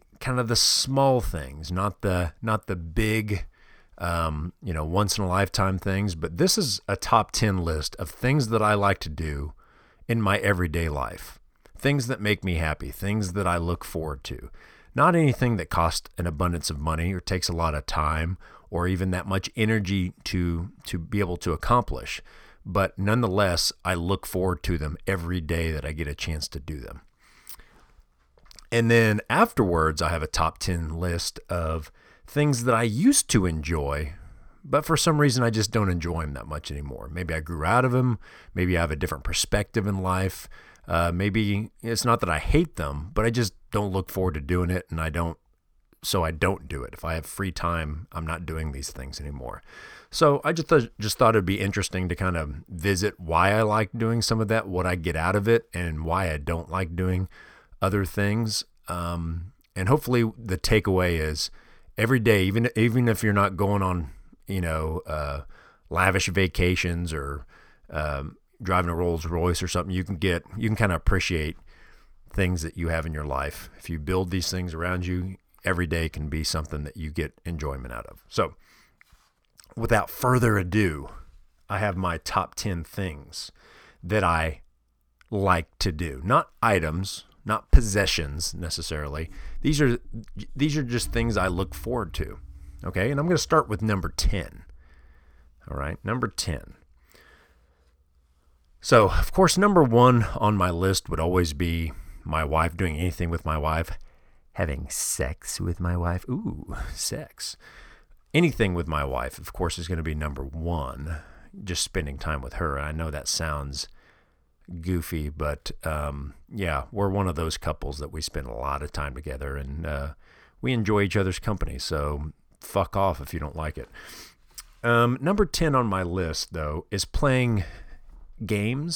kind of the small things not the not the big um, you know once in a lifetime things but this is a top 10 list of things that i like to do in my everyday life things that make me happy things that i look forward to not anything that costs an abundance of money or takes a lot of time or even that much energy to, to be able to accomplish. But nonetheless, I look forward to them every day that I get a chance to do them. And then afterwards, I have a top 10 list of things that I used to enjoy, but for some reason I just don't enjoy them that much anymore. Maybe I grew out of them, maybe I have a different perspective in life uh maybe it's not that i hate them but i just don't look forward to doing it and i don't so i don't do it if i have free time i'm not doing these things anymore so i just th- just thought it would be interesting to kind of visit why i like doing some of that what i get out of it and why i don't like doing other things um and hopefully the takeaway is every day even even if you're not going on you know uh lavish vacations or um driving a rolls royce or something you can get you can kind of appreciate things that you have in your life if you build these things around you everyday can be something that you get enjoyment out of so without further ado i have my top 10 things that i like to do not items not possessions necessarily these are these are just things i look forward to okay and i'm going to start with number 10 all right number 10 so, of course, number one on my list would always be my wife, doing anything with my wife, having sex with my wife. Ooh, sex. Anything with my wife, of course, is going to be number one. Just spending time with her. I know that sounds goofy, but um, yeah, we're one of those couples that we spend a lot of time together and uh, we enjoy each other's company. So, fuck off if you don't like it. Um, number 10 on my list, though, is playing.